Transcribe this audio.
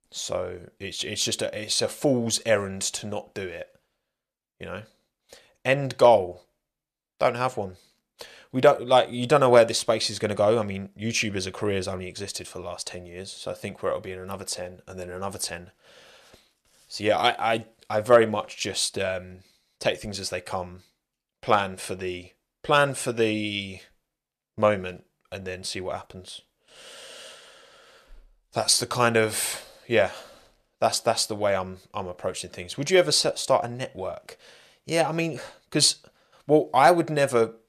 so it's it's just a, it's a fool's errand to not do it know end goal don't have one we don't like you don't know where this space is going to go i mean youtube as a career has only existed for the last 10 years so i think where it'll be in another 10 and then another 10 so yeah i i, I very much just um take things as they come plan for the plan for the moment and then see what happens that's the kind of yeah that's, that's the way'm I'm, I'm approaching things would you ever start a network? yeah I mean because well I would